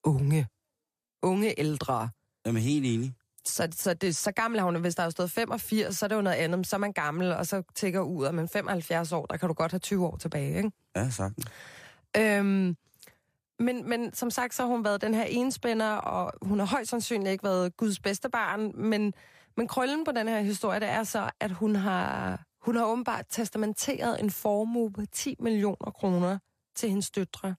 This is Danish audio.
unge. Unge ældre. Jeg er helt enig. Så, så, det, så gamle. hvis der er stået 85, så er det jo noget andet, Men så er man gammel, og så tænker ud, at man 75 år, der kan du godt have 20 år tilbage, ikke? Ja, så. Men, men, som sagt, så har hun været den her enspænder, og hun har højst sandsynligt ikke været Guds bedste barn. Men, men krøllen på den her historie, det er så, at hun har, hun har åbenbart testamenteret en formue på 10 millioner kroner til hendes døtre,